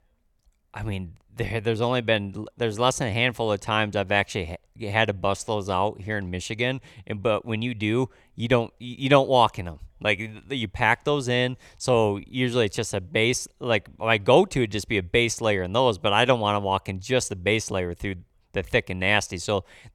I mean, there's only been there's less than a handful of times I've actually had to bust those out here in Michigan. And but when you do, you don't you don't walk in them. Like you pack those in. So usually it's just a base. Like my go to would just be a base layer in those. But I don't want to walk in just the base layer through. The thick and nasty, so